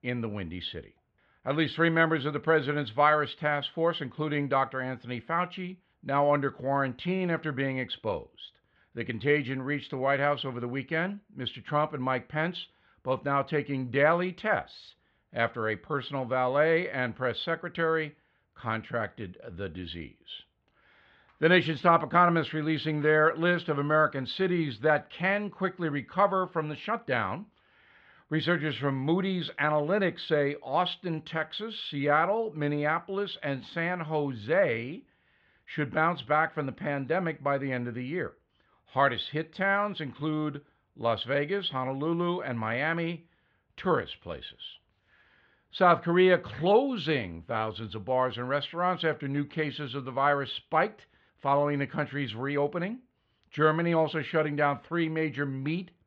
in the Windy City. At least three members of the president's virus task force, including Dr. Anthony Fauci, now under quarantine after being exposed. The contagion reached the White House over the weekend. Mr. Trump and Mike Pence both now taking daily tests after a personal valet and press secretary contracted the disease. The nation's top economists releasing their list of American cities that can quickly recover from the shutdown. Researchers from Moody's Analytics say Austin, Texas, Seattle, Minneapolis, and San Jose should bounce back from the pandemic by the end of the year. Hardest hit towns include Las Vegas, Honolulu, and Miami tourist places. South Korea closing thousands of bars and restaurants after new cases of the virus spiked. Following the country's reopening, Germany also shutting down three major meat